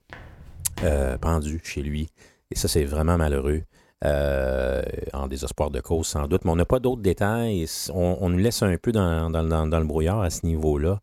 euh, pendu chez lui. Et ça, c'est vraiment malheureux, euh, en désespoir de cause sans doute, mais on n'a pas d'autres détails, on, on nous laisse un peu dans, dans, dans, dans le brouillard à ce niveau-là,